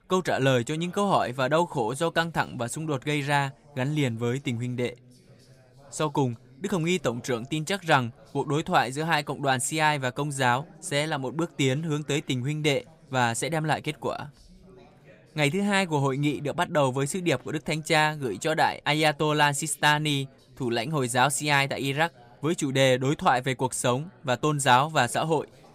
câu trả lời cho những câu hỏi và đau khổ do căng thẳng và xung đột gây ra gắn liền với tình huynh đệ. Sau cùng, Đức Hồng y Tổng trưởng tin chắc rằng cuộc đối thoại giữa hai cộng đoàn CIA và Công giáo sẽ là một bước tiến hướng tới tình huynh đệ và sẽ đem lại kết quả. Ngày thứ hai của hội nghị được bắt đầu với sự điệp của Đức Thánh Cha gửi cho đại Ayatollah Sistani, thủ lãnh Hồi giáo CIA tại Iraq, với chủ đề đối thoại về cuộc sống và tôn giáo và xã hội.